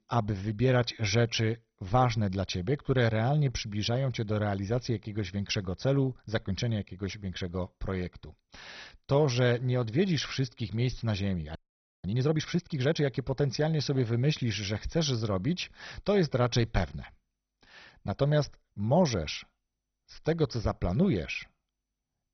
aby wybierać rzeczy. Ważne dla Ciebie, które realnie przybliżają Cię do realizacji jakiegoś większego celu, zakończenia jakiegoś większego projektu. To, że nie odwiedzisz wszystkich miejsc na Ziemi, ani nie zrobisz wszystkich rzeczy, jakie potencjalnie sobie wymyślisz, że chcesz zrobić, to jest raczej pewne. Natomiast możesz z tego, co zaplanujesz